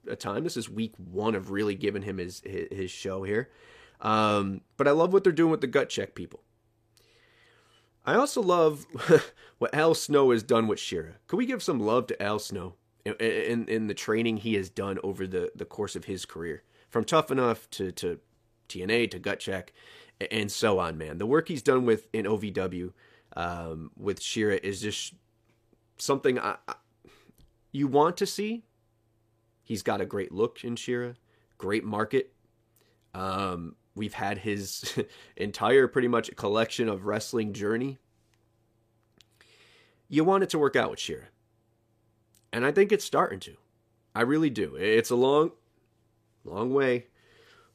at time this is week 1 of really giving him his, his his show here um but i love what they're doing with the gut check people i also love what al snow has done with shira Could we give some love to al snow in, in, in the training he has done over the, the course of his career from tough enough to to tna to gut check and so on man the work he's done with in ovw um with shira is just something I, I, you want to see He's got a great look in Shira, great market. Um, we've had his entire, pretty much, collection of wrestling journey. You want it to work out with Shira, and I think it's starting to. I really do. It's a long, long way,